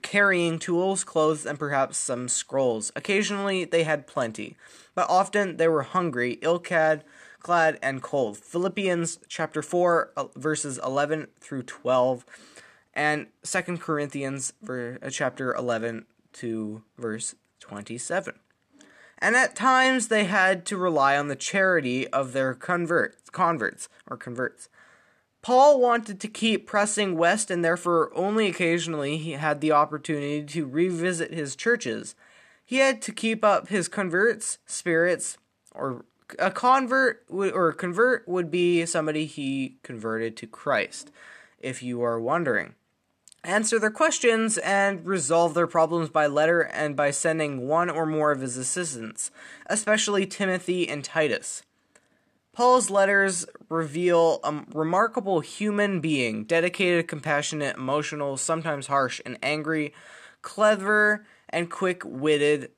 carrying tools, clothes and perhaps some scrolls. Occasionally they had plenty, but often they were hungry, ill-clad and cold. Philippians chapter 4 verses 11 through 12. And Second Corinthians, chapter eleven to verse twenty-seven, and at times they had to rely on the charity of their converts, converts or converts. Paul wanted to keep pressing west, and therefore only occasionally he had the opportunity to revisit his churches. He had to keep up his converts' spirits, or a convert or convert would be somebody he converted to Christ. If you are wondering. Answer their questions and resolve their problems by letter and by sending one or more of his assistants, especially Timothy and Titus. Paul's letters reveal a remarkable human being, dedicated, compassionate, emotional, sometimes harsh and angry, clever and quick witted,